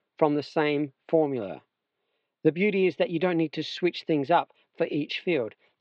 from the same formula. The beauty is that you don't need to switch things up. For each field,